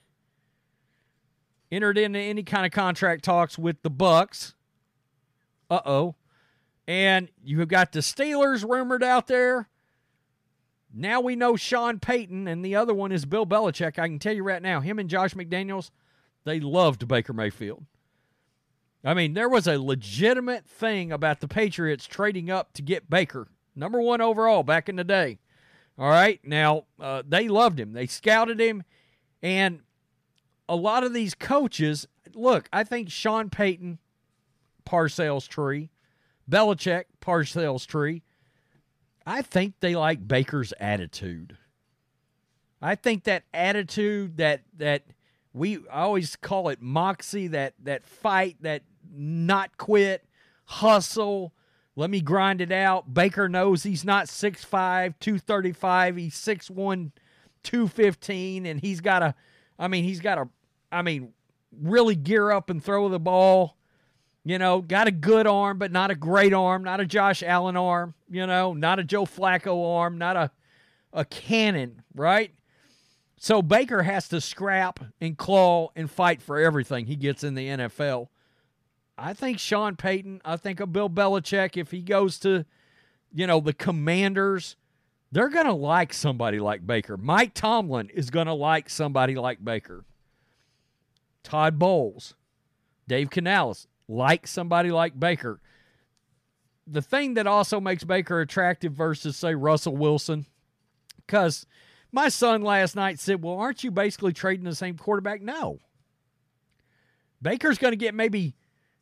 entered into any kind of contract talks with the Bucks. Uh-oh. And you have got the Steelers rumored out there. Now we know Sean Payton and the other one is Bill Belichick. I can tell you right now him and Josh McDaniels they loved Baker Mayfield. I mean, there was a legitimate thing about the Patriots trading up to get Baker number one overall back in the day. All right, now uh, they loved him. They scouted him, and a lot of these coaches look. I think Sean Payton, Parcells, Tree, Belichick, Parcells, Tree. I think they like Baker's attitude. I think that attitude that that. We I always call it moxie that, that fight that not quit hustle let me grind it out Baker knows he's not 6'5" 235 he's 6'1" 215 and he's got a I mean he's got a I mean really gear up and throw the ball you know got a good arm but not a great arm not a Josh Allen arm you know not a Joe Flacco arm not a a cannon right so Baker has to scrap and claw and fight for everything he gets in the NFL. I think Sean Payton, I think of Bill Belichick, if he goes to, you know, the commanders, they're gonna like somebody like Baker. Mike Tomlin is gonna like somebody like Baker. Todd Bowles, Dave Canales like somebody like Baker. The thing that also makes Baker attractive versus, say, Russell Wilson, because my son last night said, "Well, aren't you basically trading the same quarterback?" No. Baker's going to get maybe